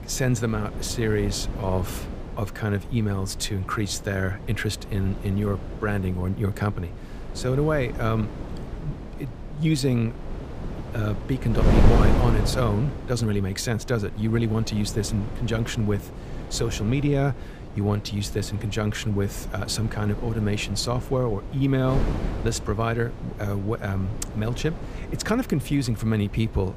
sends them out a series of, of kind of emails to increase their interest in, in your branding or in your company. So in a way, um, it, using uh, beacon.by on its own doesn't really make sense, does it? You really want to use this in conjunction with social media. You want to use this in conjunction with uh, some kind of automation software or email. List provider, uh, um, MailChimp. It's kind of confusing for many people.